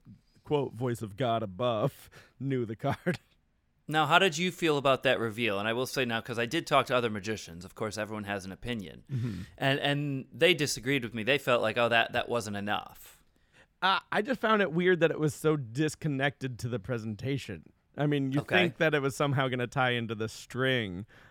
Quote voice of God above knew the card. Now, how did you feel about that reveal? And I will say now, because I did talk to other magicians. Of course, everyone has an opinion, mm-hmm. and and they disagreed with me. They felt like, oh, that that wasn't enough. Uh, I just found it weird that it was so disconnected to the presentation. I mean, you okay. think that it was somehow going to tie into the string,